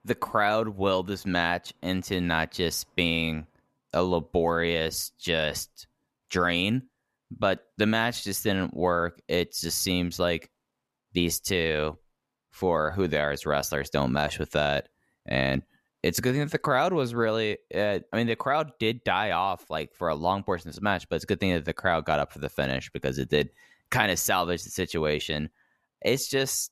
the crowd will this match into not just being a laborious just drain but the match just didn't work it just seems like these two for who they are as wrestlers don't mesh with that and it's a good thing that the crowd was really uh, i mean the crowd did die off like for a long portion of this match but it's a good thing that the crowd got up for the finish because it did kind of salvage the situation it's